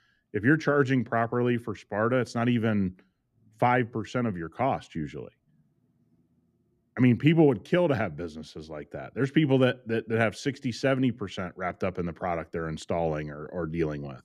if you're charging properly for Sparta, it's not even 5% of your cost usually. I mean, people would kill to have businesses like that. There's people that that that have sixty, seventy percent wrapped up in the product they're installing or or dealing